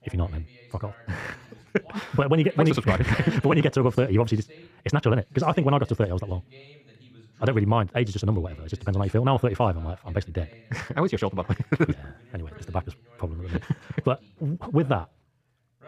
if you're not, then fuck off. but when you get when thanks you, for subscribing. but when you get to above thirty, you obviously just. It's Natural in it because I think when I got to 30, I was like, Well, I don't really mind. Age is just a number, or whatever, it just depends on how you feel. Now I'm 35, I'm like, I'm basically dead. How is your shoulder, by the way? yeah, anyway, it's the back that's problem at the minute. but w- with that,